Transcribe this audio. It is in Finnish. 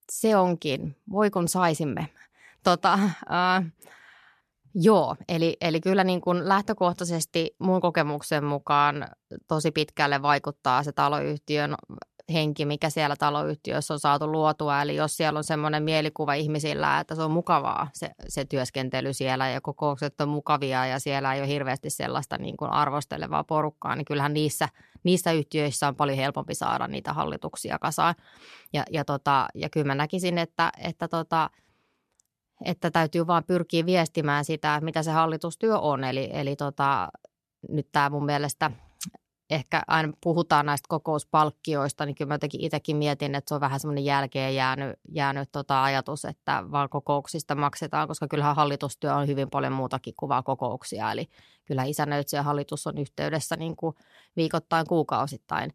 se onkin. Voi kun saisimme. Tuota, äh, joo, eli, eli kyllä niin kuin lähtökohtaisesti mun kokemuksen mukaan tosi pitkälle vaikuttaa se taloyhtiön henki, mikä siellä taloyhtiössä on saatu luotua. Eli jos siellä on semmoinen mielikuva ihmisillä, että se on mukavaa se, se työskentely siellä ja kokoukset on mukavia ja siellä ei ole hirveästi sellaista niin arvostelevaa porukkaa, niin kyllähän niissä, niissä yhtiöissä on paljon helpompi saada niitä hallituksia kasaan. Ja, ja, tota, ja kyllä mä näkisin, että... että, tota, että täytyy vain pyrkiä viestimään sitä, mitä se hallitustyö on. Eli, eli tota, nyt tämä mun mielestä ehkä aina puhutaan näistä kokouspalkkioista, niin kyllä mä jotenkin itsekin mietin, että se on vähän semmoinen jälkeen jäänyt, jäänyt tota ajatus, että vaan kokouksista maksetaan, koska kyllä hallitustyö on hyvin paljon muutakin kuin vain kokouksia. Eli kyllä isännöitsijä hallitus on yhteydessä niin kuin viikoittain, kuukausittain